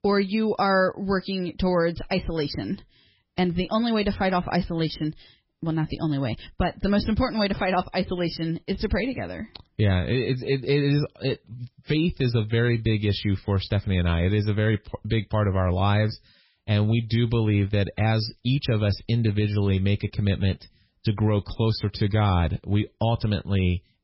or you are working towards isolation, and the only way to fight off isolation. Well, not the only way, but the most important way to fight off isolation is to pray together. Yeah, it It, it is. It faith is a very big issue for Stephanie and I. It is a very p- big part of our lives, and we do believe that as each of us individually make a commitment to grow closer to God, we ultimately,